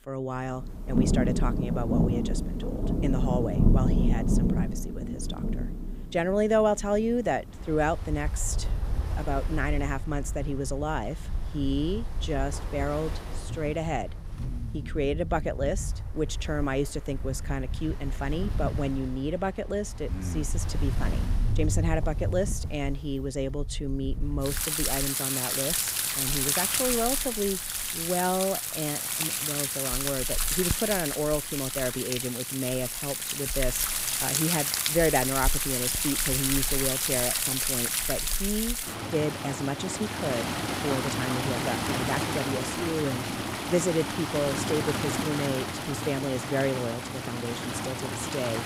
for a while and we started talking about what we had just been told in the hallway while he had some privacy with his doctor. Generally, though, I'll tell you that throughout the next about nine and a half months that he was alive, he just barreled straight ahead. He created a bucket list, which term I used to think was kind of cute and funny, but when you need a bucket list, it mm. ceases to be funny. Jameson had a bucket list and he was able to meet most of the items on that list. And he was actually relatively well, and I mean, well is the wrong word, but he was put on an oral chemotherapy agent, which may have helped with this. Uh, he had very bad neuropathy in his feet, so he used a wheelchair at some points. But he did as much as he could for the time that he had left. He went back to WSU and visited people, stayed with his roommate, whose family is very loyal to the foundation still to this day.